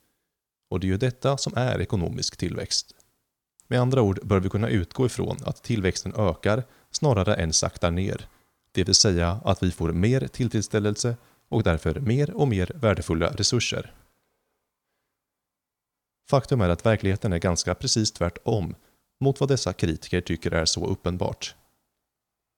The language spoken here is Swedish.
Och det är ju detta som är ekonomisk tillväxt. Med andra ord bör vi kunna utgå ifrån att tillväxten ökar snarare än sakta ner, det vill säga att vi får mer tilltillställelse och därför mer och mer värdefulla resurser. Faktum är att verkligheten är ganska precis tvärtom mot vad dessa kritiker tycker är så uppenbart.